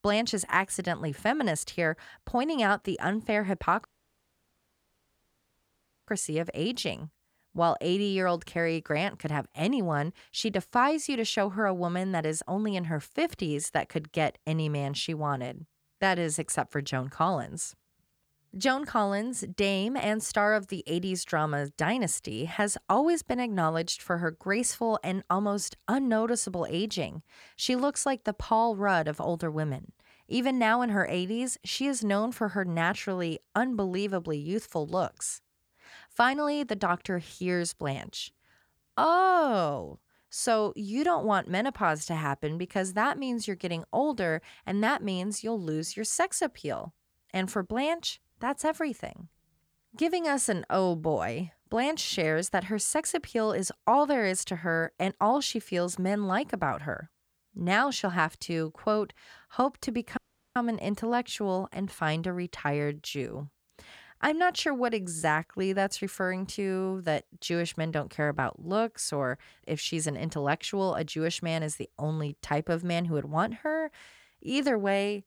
Blanche is accidentally feminist here, pointing out the unfair hypocrisy of aging. While 80 year old Cary Grant could have anyone, she defies you to show her a woman that is only in her 50s that could get any man she wanted. That is, except for Joan Collins. Joan Collins, dame and star of the 80s drama Dynasty, has always been acknowledged for her graceful and almost unnoticeable aging. She looks like the Paul Rudd of older women. Even now in her 80s, she is known for her naturally, unbelievably youthful looks. Finally, the doctor hears Blanche. Oh, so you don't want menopause to happen because that means you're getting older and that means you'll lose your sex appeal. And for Blanche, that's everything. Giving us an oh boy, Blanche shares that her sex appeal is all there is to her and all she feels men like about her. Now she'll have to, quote, hope to become an intellectual and find a retired Jew. I'm not sure what exactly that's referring to that Jewish men don't care about looks, or if she's an intellectual, a Jewish man is the only type of man who would want her. Either way,